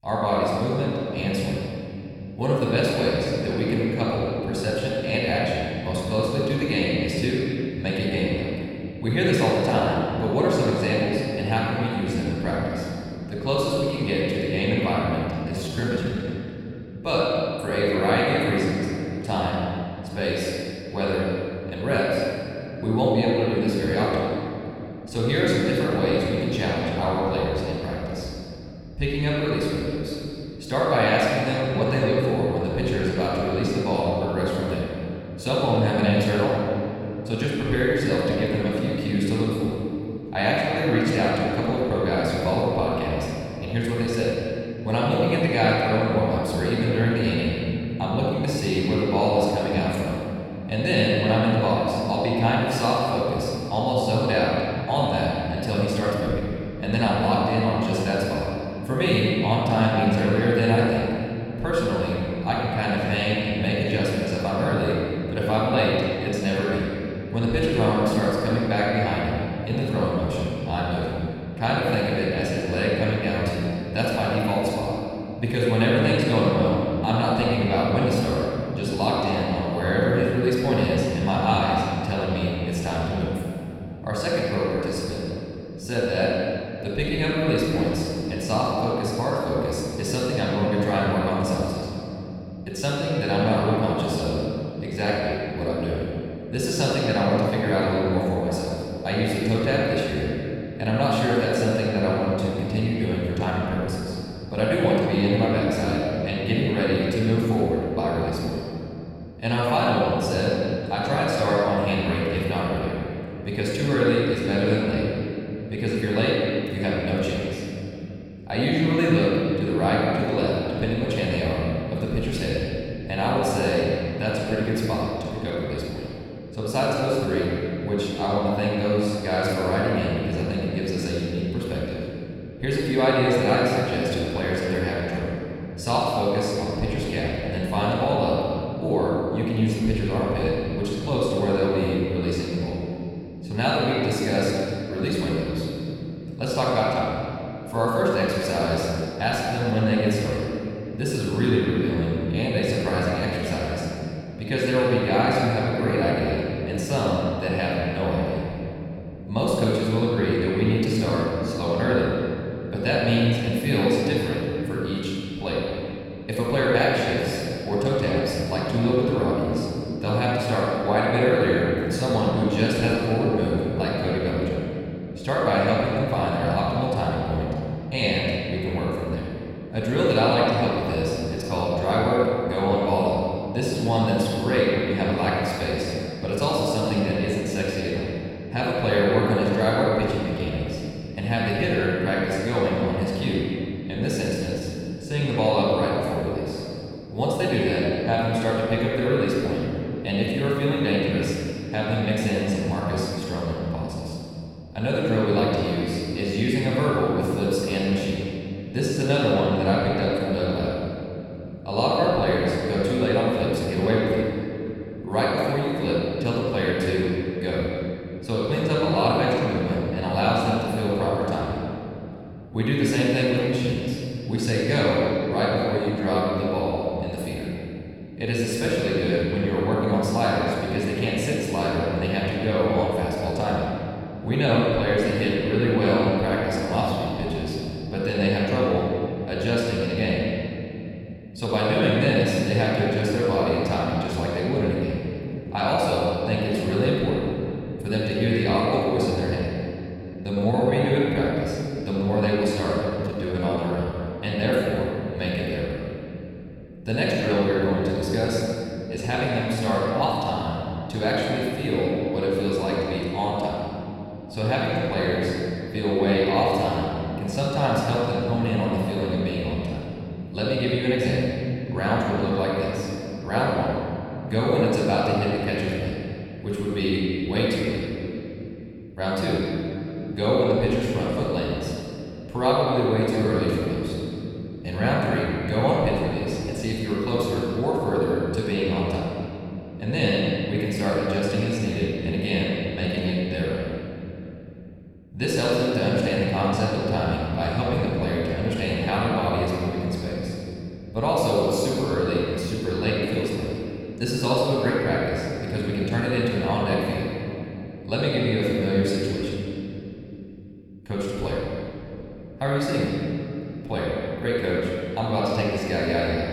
our body's movement and swing. One of the best ways that we can couple perception and action most closely to the game is to make it game like. We hear this all the time, but what are some examples and how can we use them in practice? The closest we can get to the game environment is scrimmaging. But for a variety of reasons, time, space, weather and reps we won't be able to do this very often so here are some different ways we can challenge our players in practice picking up release windows start by asking them what they look for when the pitcher is about to release the ball and progress from there some won't have an answer at all so just prepare yourself to give them a few cues to look for i actually reached out to a couple of pro guys who follow the podcast and here's what they said when i'm looking at the guy throwing warmups or even during the inning i'm looking to see where the ball is coming out from and then, when I'm in the box, I'll be kind of soft focused, almost zoned out, on that until he starts moving, and then I'm locked in on just that spot. For me, on time means earlier than I think. Personally, I can kind of hang and make adjustments if I'm early, but if I'm late, it's never good. When the pitcher's arm starts coming back behind him, in the throwing motion, I'm moving. Kind of think of it as his leg coming down too. That's my default spot. Because when everything's going well, I'm not thinking about when to start just locked in on wherever his release point is and my eyes telling me it's time to move. Our second pro participant said that the picking up release points and soft focus hard focus is something I'm going to try and work on this offseason. It's something that I'm not real conscious of exactly what I'm doing. This is something that I want to figure out a little more for myself. I used a toe tap this year, and I'm not sure if that's something that I want to continue doing for timing purposes. But I do want to be into my backside and getting ready to move forward by release point. And our final one said, I try and start on hand break if not earlier, because too early is better than late, because if you're late, you have no chance. I usually look to the right or to the left, depending which hand they are, of the pitcher's head, and I would say that's a pretty good spot to pick up release point. So besides those three, which I want to thank those guys for writing in because I think it gives us a unique perspective. Here's a few ideas that I'd suggest to the players if they're having trouble. Soft focus on the pitcher's cap and then find the ball up, or you can use the pitcher's armpit, which is close to where they'll be releasing the ball. So now that we've discussed release windows, let's talk about timing. For our first exercise, ask them when they get started. This is really revealing and a surprising exercise because there will be guys who have a great idea and some that have no idea. Most coaches will agree that we need to start slow and early. But that means and feels different for each player. If a player back shifts or toe taps like Tulo with the Rockies, they'll have to start quite a bit earlier than someone who just has a forward move like Cody Bellinger. Start by helping them find their optimal timing point, and we can work from there. A drill that I like to help with this, it's called dry work, go on ball up. This is one that's great when you have a lack of space, but it's also something that isn't sexy at all. Have a player work on his dry work pitching mechanics and have the hitter practice going on his cue. In this instance, seeing the ball up right before release. Once they do that, have them start to pick up their release point, and if you are feeling dangerous, have them mix in some Marcus Stroman pauses. Another drill we like to use is using a verbal with flips and the machine. This is another one that I picked up from Doug Latta. A lot of our players go too late on flips and get away with it. Right before you flip, tell the player to go. So, it cleans up a lot of extra movement and allows them to feel proper timing. We do the same thing with machines. We say go right before you drop the ball in the feeder. It is especially good when you are working on sliders because they can't sit slider when they have to go on fastball timing. We know the players that hit really well in practice on off speed pitches, but then they have trouble adjusting in a game. So, by doing this, they have to adjust their body and timing just like they would in a game. I also think it's really important. For them to hear the audible voice in their head. The more we do it in practice, the more they will start to do it on their own, and therefore make it their own. The next drill we are going to discuss is having them start off time to actually feel what it feels like to be on time. So, having the players feel way off time can sometimes help them hone in on the feeling of being on time. Let me give you an example. Rounds would look like this Round one go when it's about to hit the catcher's mitt, which would be way too late round two go when the pitcher's front foot lands probably way too early for most in round three go on pitch release and see if you are closer or further to being on time and then we can start adjusting as needed and again making it their own. this helps them to understand the concept of timing by helping the player to understand how their body is moving in space but also what super early and super late feels like this is also a great practice because we can turn it into an on deck feel. Let me give you a familiar situation. Coach to player. How are you seeing it? Player. Great, coach. I'm about to take this guy, yah yah.